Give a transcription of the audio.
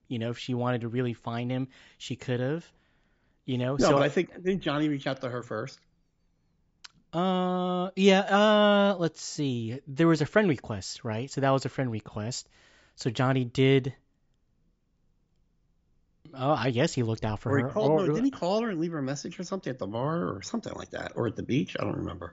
You know, if she wanted to really find him, she could have. You know. No, so, but I think I think Johnny reached out to her first. Uh, yeah. Uh, let's see. There was a friend request, right? So that was a friend request. So Johnny did. Oh, I guess he looked out for or he called, her. Or, no, didn't he call her and leave her a message or something at the bar or something like that, or at the beach? I don't remember.